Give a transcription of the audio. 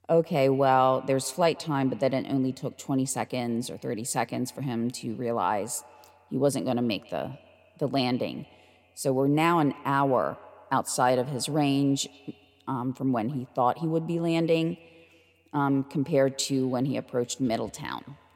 okay well there's flight time but then it only took 20 seconds or 30 seconds for him to realize he wasn't going to make the, the landing so we're now an hour outside of his range um, from when he thought he would be landing um, compared to when he approached middletown